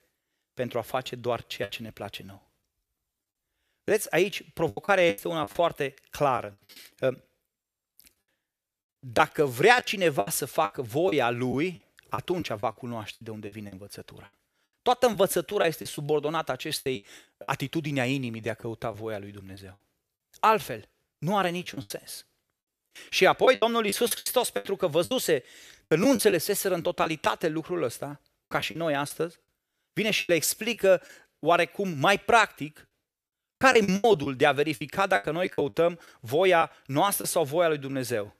pentru a face doar ceea ce ne place nou. Vedeți, aici provocarea este una foarte clară. Dacă vrea cineva să facă voia lui, atunci va cunoaște de unde vine învățătura. Toată învățătura este subordonată acestei atitudinea inimii de a căuta voia lui Dumnezeu. Altfel, nu are niciun sens. Și apoi Domnul Iisus Hristos, pentru că văzuse că nu înțeleseseră în totalitate lucrul ăsta, ca și noi astăzi, vine și le explică oarecum mai practic care e modul de a verifica dacă noi căutăm voia noastră sau voia lui Dumnezeu.